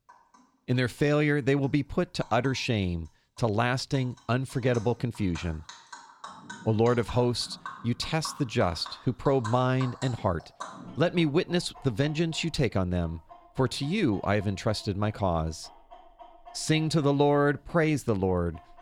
in their failure they will be put to utter shame, to lasting, unforgettable confusion." "o lord of hosts, you test the just, who probe mind and heart. let me witness the vengeance you take on them. For to you I have entrusted my cause. Sing to the Lord, praise the Lord,